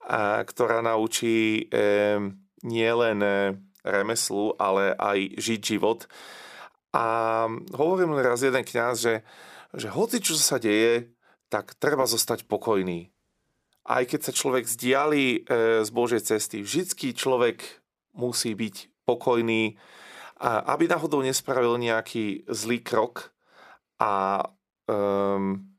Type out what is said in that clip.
a, ktorá naučí nielen nie len em, Remeslu, ale aj žiť život. A hovorím raz jeden kňaz, že, že hoci čo sa deje, tak treba zostať pokojný. Aj keď sa človek zdiali z božej cesty, vždycky človek musí byť pokojný, aby náhodou nespravil nejaký zlý krok a v um,